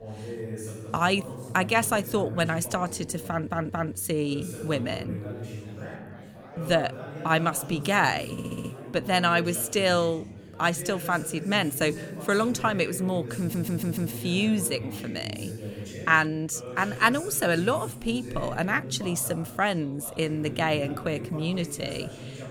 I think i guess i thought when i started to fancy women that i must be gay but then i was still i still fancied men so for a long time it was more confusing for me and and, and also a lot of people and actually some friends in the gay and queer community